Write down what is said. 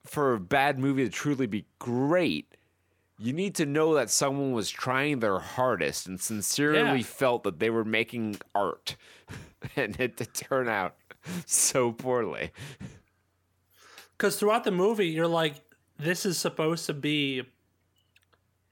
for a bad movie to truly be great. You need to know that someone was trying their hardest and sincerely yeah. felt that they were making art, and it to turn out so poorly. Because throughout the movie, you're like, "This is supposed to be